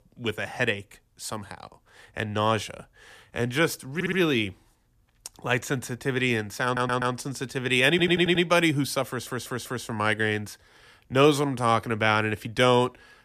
with a headache somehow and nausea and just really light sensitivity and sound sensitivity anybody who suffers from migraines knows what i'm talking about and if you don't